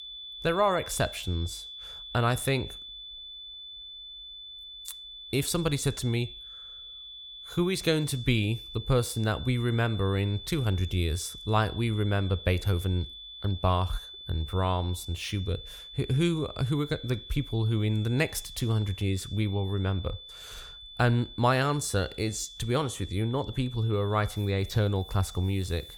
There are exceptions. And I think if somebody said to me, Who is going to be the person that we remember in 200 years, like we remember Beethoven and Bach and Brahms and Schubert? Who, who are the people who in the next 200 years we will remember? And my answer is, to be honest with you, not the people who are writing the eternal classical music.